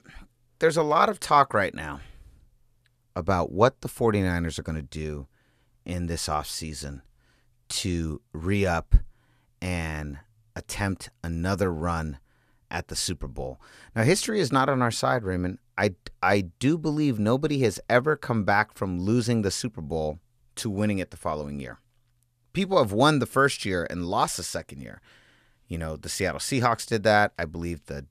there's a lot of talk right now about what the 49ers are going to do in this offseason to re-up and attempt another run at the Super Bowl. Now history is not on our side, Raymond. I, I do believe nobody has ever come back from losing the Super Bowl to winning it the following year. People have won the first year and lost the second year. You know, the Seattle Seahawks did that, I believe the